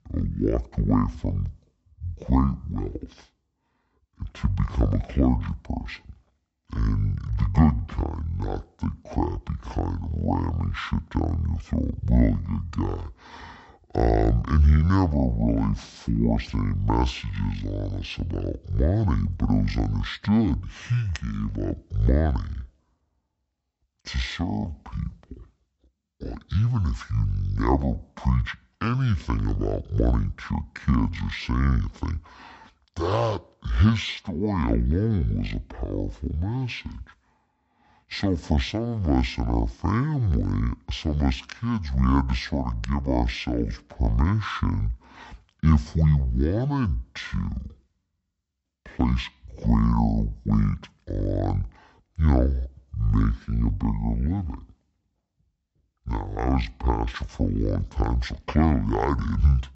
walked away from great wealth to become a clergy person and the good kind, not the crappy kind of ramming shit down your throat, really good guy. Um, and he never really forced any messages on us about money, but it was understood he gave up money to serve people. Well, even if you never preach anything about money to your kids or say anything. that his story alone was a powerful message. So for some of us in our family, some of us kids, we had to sort of give ourselves permission if we wanted to, Place greater weight on, you know, making a bigger living. Now, I was a pastor for a long time, so clearly I didn't.